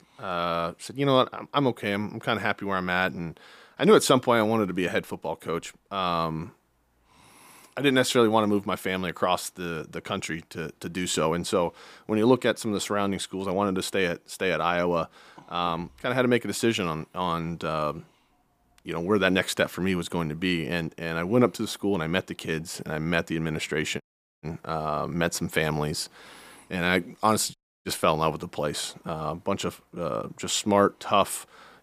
said you know what I'm okay. I'm, I'm kind of happy where I'm at, and I knew at some point I wanted to be a head football coach. Um, I didn't necessarily want to move my family across the the country to, to do so, and so when you look at some of the surrounding schools, I wanted to stay at stay at Iowa. Um, kind of had to make a decision on on uh, you know where that next step for me was going to be, and and I went up to the school and I met the kids and I met the administration, uh, met some families, and I honestly just fell in love with the place. Uh, a bunch of uh, just smart, tough